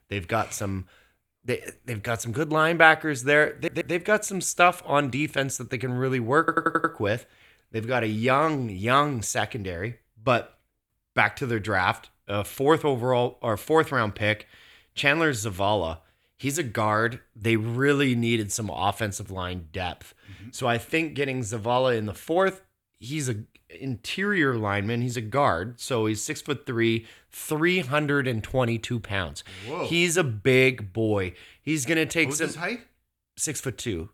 they've got some they, they've got some good linebackers there they've got some stuff on defense that they can really work with they've got a young young secondary but back to their draft uh, fourth overall or fourth round pick chandler zavala he's a guard they really needed some offensive line depth mm-hmm. so i think getting zavala in the fourth he's a interior lineman he's a guard so he's six foot three 322 pounds Whoa. he's a big boy he's going to take oh, some, six foot